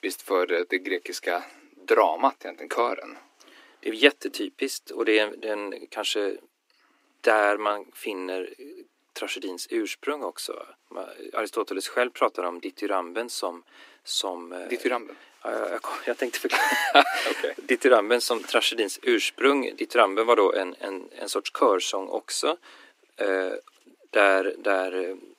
för det grekiska dramat, egentligen, kören? Det är jättetypiskt, och det är, det är en, kanske där man finner tragedins ursprung också. Aristoteles själv pratar om Dithyramben som... som dit äh, ja, jag, jag tänkte förklara. okay. Dithyramben som tragedins ursprung, Dithyramben var då en, en, en sorts körsång också. Äh, där, där